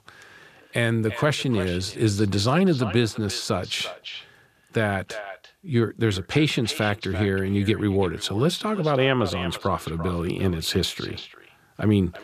and the question is, is the design of the business such that there 's a patience factor here and you get rewarded so let 's talk about amazon 's profitability in its history. I mean,